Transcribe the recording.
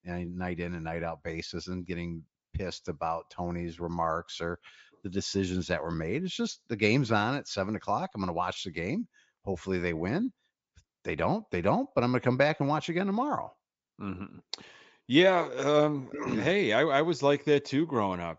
a night in and night out basis, and getting pissed about Tony's remarks or the decisions that were made. It's just the game's on at seven o'clock. I'm going to watch the game. Hopefully they win. If they don't. They don't. But I'm going to come back and watch again tomorrow. Mm-hmm. Yeah. Um, hey, I, I was like that too growing